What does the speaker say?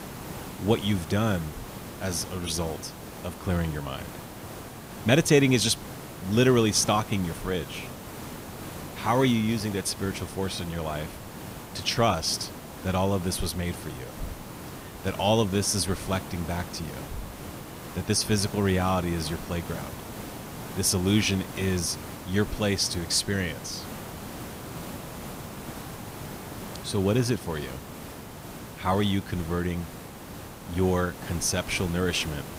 what you've done as a result of clearing your mind meditating is just literally stocking your fridge how are you using that spiritual force in your life to trust that all of this was made for you that all of this is reflecting back to you that this physical reality is your playground this illusion is your place to experience so what is it for you how are you converting your conceptual nourishment